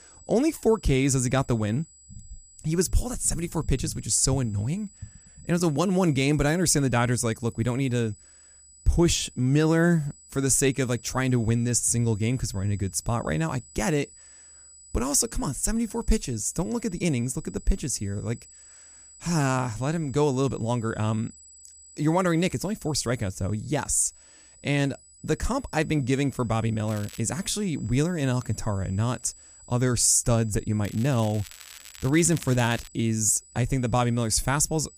Only four Ks as he got the win. He was pulled at 74 pitches, which is so annoying. And It was a 1-1 game, but I understand the Dodgers like, look, we don't need to push Miller for the sake of like trying to win this single game because we're in a good spot right now. I get it. But also, come on, 74 pitches. Don't look at the innings. Look at the pitches here. Like, ah, let him go a little bit longer. Um, you're wondering, Nick, it's only four strikeouts, though. Yes. And the comp I've been giving for Bobby Miller is actually Wheeler and Alcantara, not other studs that you might know. The reason for that is I think that Bobby Miller's fastballs